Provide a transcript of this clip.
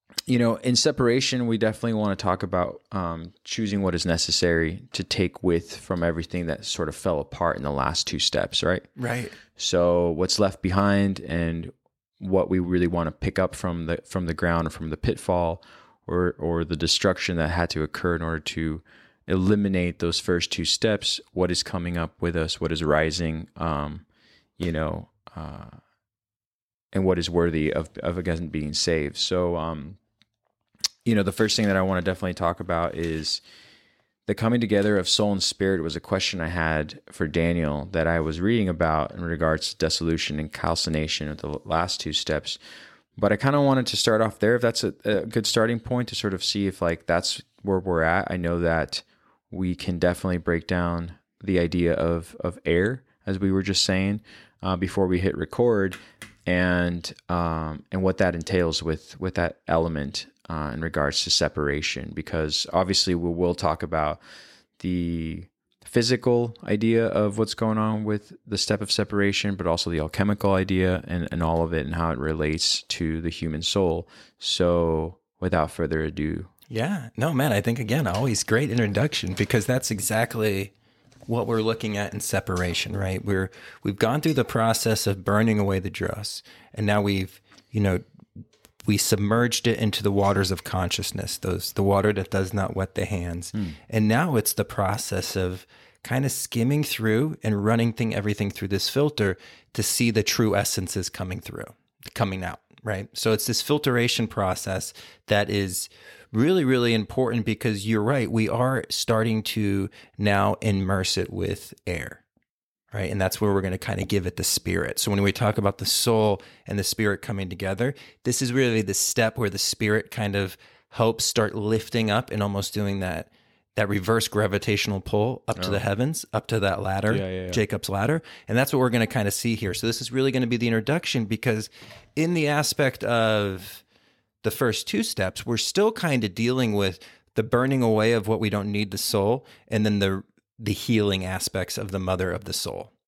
you know, in separation, we definitely want to talk about um, choosing what is necessary to take with from everything that sort of fell apart in the last two steps, right? Right. So, what's left behind, and what we really want to pick up from the from the ground, or from the pitfall, or or the destruction that had to occur in order to eliminate those first two steps what is coming up with us what is rising um you know uh and what is worthy of of again being saved so um you know the first thing that i want to definitely talk about is the coming together of soul and spirit was a question i had for daniel that i was reading about in regards to dissolution and calcination of the last two steps but i kind of wanted to start off there if that's a, a good starting point to sort of see if like that's where we're at i know that we can definitely break down the idea of, of air, as we were just saying, uh, before we hit record, and, um, and what that entails with, with that element uh, in regards to separation. Because obviously, we will talk about the physical idea of what's going on with the step of separation, but also the alchemical idea and, and all of it and how it relates to the human soul. So, without further ado, yeah, no man, I think again, always great introduction because that's exactly what we're looking at in separation, right? we have gone through the process of burning away the dross, and now we've, you know, we submerged it into the waters of consciousness, those the water that does not wet the hands. Mm. And now it's the process of kind of skimming through and running thing everything through this filter to see the true essences coming through, coming out. Right. So it's this filtration process that is really, really important because you're right. We are starting to now immerse it with air. Right. And that's where we're going to kind of give it the spirit. So when we talk about the soul and the spirit coming together, this is really the step where the spirit kind of helps start lifting up and almost doing that that reverse gravitational pull up oh. to the heavens up to that ladder yeah, yeah, yeah. jacob's ladder and that's what we're going to kind of see here so this is really going to be the introduction because in the aspect of the first two steps we're still kind of dealing with the burning away of what we don't need the soul and then the, the healing aspects of the mother of the soul